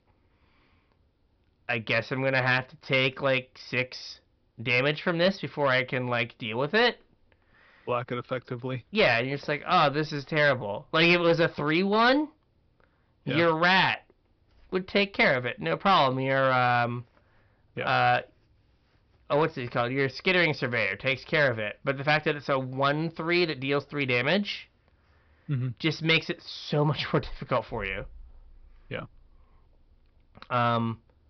I guess I'm gonna have to take like six damage from this before I can like deal with it block it effectively yeah and you're just like oh this is terrible like it was a three one. Yeah. Your rat would take care of it. No problem. Your um yeah. uh oh what's it called? Your skittering surveyor takes care of it. But the fact that it's a one three that deals three damage mm-hmm. just makes it so much more difficult for you. Yeah. Um